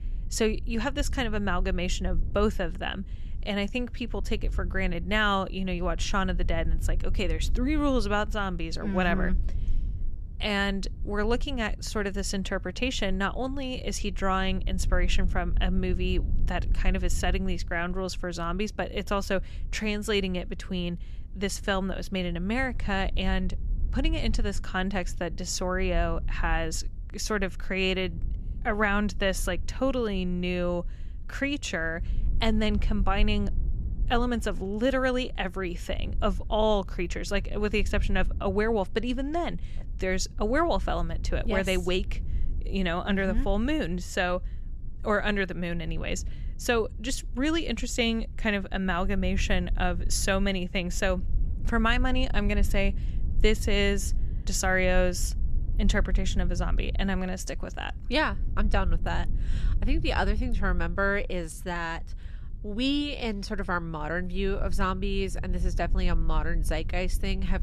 So, you have this kind of amalgamation of both of them. And I think people take it for granted now, you know, you watch Shaun of the Dead and it's like, okay, there's three rules about zombies or mm-hmm. whatever. And we're looking at sort of this interpretation. Not only is he drawing inspiration from a movie that kind of is setting these ground rules for zombies, but it's also translating it between this film that was made in America and putting it into this context that Desorio has sort of created around this like totally new creature and then combining. Elements of literally everything of all creatures, like with the exception of a werewolf, but even then, there's a werewolf element to it yes. where they wake, you know, under mm-hmm. the full moon. So, or under the moon, anyways. So, just really interesting kind of amalgamation of so many things. So, for my money, I'm going to say this is Desario's interpretation of a zombie, and I'm going to stick with that. Yeah, I'm done with that. I think the other thing to remember is that. We, in sort of our modern view of zombies, and this is definitely a modern zeitgeist thing,